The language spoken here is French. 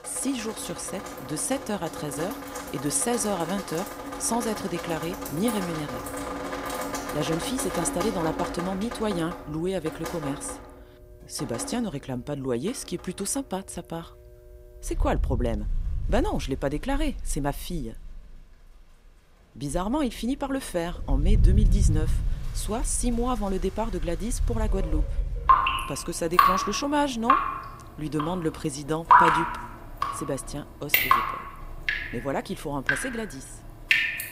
six jours sur sept, de 7 heures à 13 heures et de 16 heures à 20 heures, sans être déclarée ni rémunérée. La jeune fille s'est installée dans l'appartement mitoyen loué avec le commerce. Sébastien ne réclame pas de loyer, ce qui est plutôt sympa de sa part. C'est quoi le problème Ben non, je l'ai pas déclarée, c'est ma fille. Bizarrement, il finit par le faire en mai 2019, soit six mois avant le départ de Gladys pour la Guadeloupe. « Parce que ça déclenche le chômage, non ?» lui demande le président, pas dupe. Sébastien hausse les épaules. « Mais voilà qu'il faut remplacer Gladys.